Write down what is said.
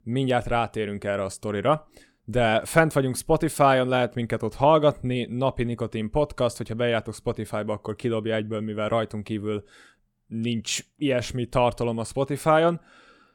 mindjárt rátérünk erre a sztorira. De fent vagyunk Spotify-on, lehet minket ott hallgatni. Napi Nikotin podcast, hogyha bejátok Spotify-ba, akkor kidobja egyből, mivel rajtunk kívül nincs ilyesmi tartalom a Spotify-on. Uh,